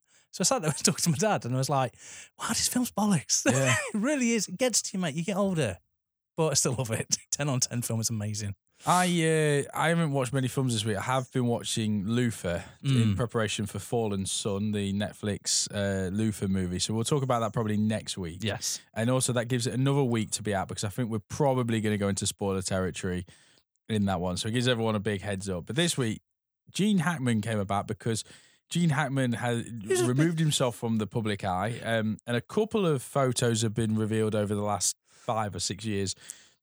So I sat there and talked to my dad, and I was like, Wow, this film's bollocks, yeah. it really is. It gets to you, mate. You get older but i still love it 10 on 10 film is amazing i uh, i haven't watched many films this week i have been watching luther mm. in preparation for fallen sun the netflix uh luther movie so we'll talk about that probably next week yes and also that gives it another week to be out because i think we're probably going to go into spoiler territory in that one so it gives everyone a big heads up but this week gene hackman came about because Gene Hackman has he's removed himself from the public eye um, and a couple of photos have been revealed over the last 5 or 6 years